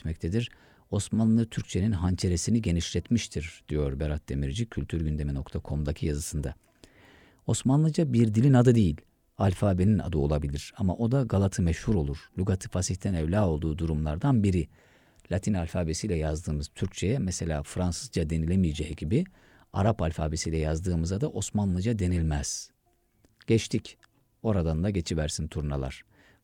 Osmanlı Türkçenin hançeresini genişletmiştir, diyor Berat Demirci kültürgündemi.com'daki yazısında. Osmanlıca bir dilin adı değil, alfabenin adı olabilir ama o da Galatı meşhur olur. Lugatı fasihten evla olduğu durumlardan biri. Latin alfabesiyle yazdığımız Türkçe'ye mesela Fransızca denilemeyeceği gibi, Arap alfabesiyle yazdığımıza da Osmanlıca denilmez. Geçtik, oradan da geçiversin turnalar.